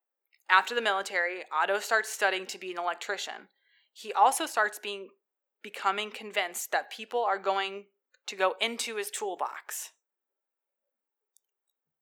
After the military, Otto starts studying to be an electrician. He also starts being becoming convinced that people are going to go into his toolbox.